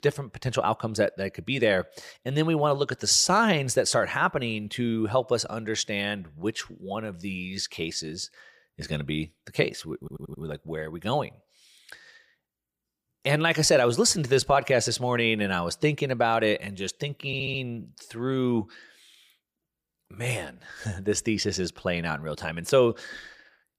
different potential outcomes that, that could be there. And then we want to look at the signs that start happening to help us understand which one of these cases is going to be the case. We're like, where are we going? And like I said, I was listening to this podcast this morning and I was thinking about it and just thinking through man this thesis is playing out in real time and so